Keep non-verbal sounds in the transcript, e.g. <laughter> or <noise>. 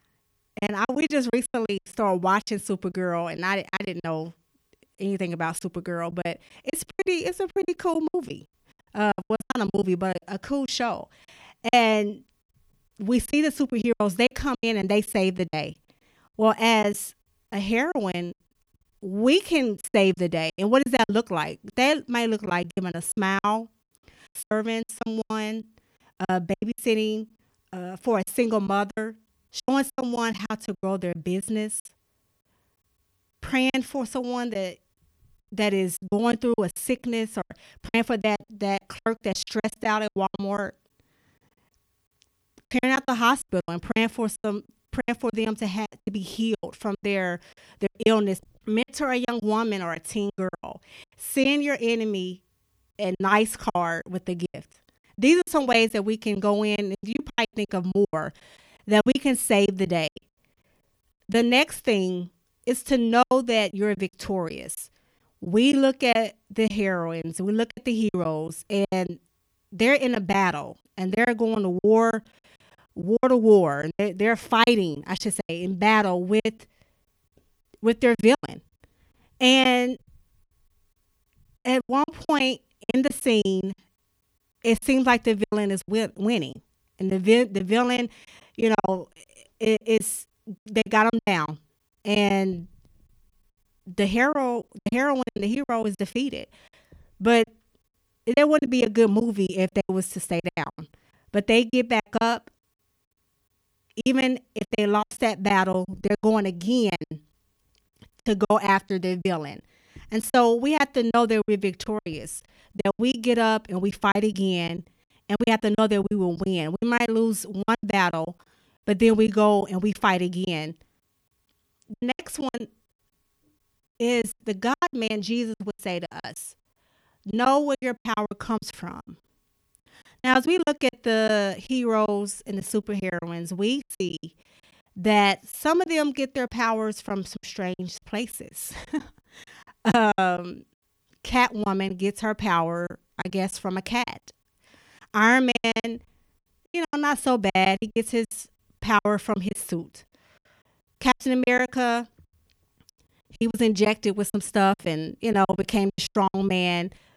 And I, we just recently started watching Supergirl, and I, I didn't know anything about Supergirl, but it's pretty it's a pretty cool movie. Uh, well, it's not a movie, but a cool show. And we see the superheroes, they come in and they save the day. Well, as a heroine, we can save the day. And what does that look like? That might look like giving a smile, serving someone, uh, babysitting uh, for a single mother. Showing someone how to grow their business, praying for someone that that is going through a sickness, or praying for that that clerk that's stressed out at Walmart, clearing out the hospital, and praying for some praying for them to have, to be healed from their their illness. Mentor a young woman or a teen girl. Send your enemy a nice card with a the gift. These are some ways that we can go in, and you probably think of more that we can save the day. The next thing is to know that you're victorious. We look at the heroines, we look at the heroes and they're in a battle and they're going to war war to war and they they're fighting, I should say, in battle with with their villain. And at one point in the scene it seems like the villain is win- winning. And the vi- the villain you know it, it's they got them down and the hero the heroine and the hero is defeated but there wouldn't be a good movie if they was to stay down but they get back up even if they lost that battle they're going again to go after their villain and so we have to know that we're victorious that we get up and we fight again and we have to know that we will win. We might lose one battle, but then we go and we fight again. The next one is the God-man Jesus would say to us, know where your power comes from. Now, as we look at the heroes and the superheroines, we see that some of them get their powers from some strange places. <laughs> um, Catwoman gets her power, I guess, from a cat. Iron Man, you know, not so bad. He gets his power from his suit. Captain America, he was injected with some stuff and you know became this strong man.